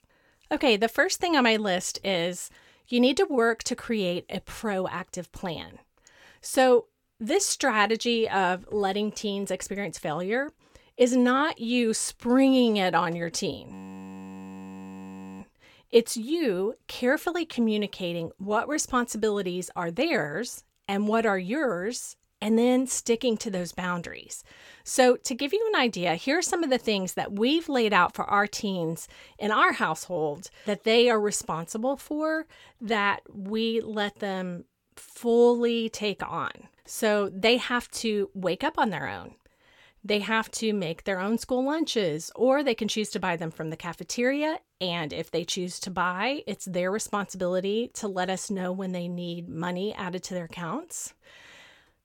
Okay, the first thing on my list is you need to work to create a proactive plan. So, this strategy of letting teens experience failure is not you springing it on your teen. It's you carefully communicating what responsibilities are theirs and what are yours, and then sticking to those boundaries. So, to give you an idea, here are some of the things that we've laid out for our teens in our household that they are responsible for that we let them fully take on so they have to wake up on their own they have to make their own school lunches or they can choose to buy them from the cafeteria and if they choose to buy it's their responsibility to let us know when they need money added to their accounts